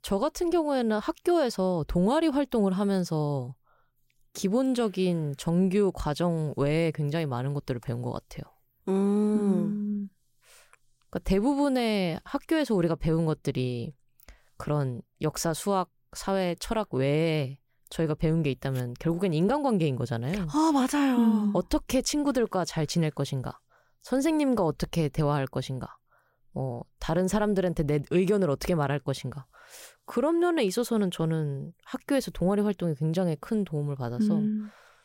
저 같은 경우에는 학교에서 동아리 활동을 하면서 기본적인 정규 과정 외에 굉장히 많은 것들을 배운 것 같아요. 음. 그러니까 대부분의 학교에서 우리가 배운 것들이 그런 역사, 수학, 사회, 철학 외에 저희가 배운 게 있다면 결국엔 인간관계인 거잖아요. 아, 어, 맞아요. 음. 어떻게 친구들과 잘 지낼 것인가, 선생님과 어떻게 대화할 것인가. 어, 다른 사람들한테 내 의견을 어떻게 말할 것인가. 그런 면에 있어서는 저는 학교에서 동아리 활동이 굉장히 큰 도움을 받아서